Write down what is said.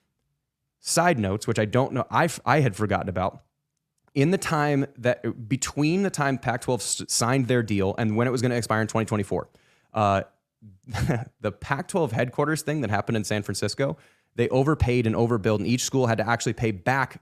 Side notes, which I don't know, I I had forgotten about. In the time that between the time Pac-12 signed their deal and when it was going to expire in 2024, uh, the Pac-12 headquarters thing that happened in San Francisco, they overpaid and overbilled, and each school had to actually pay back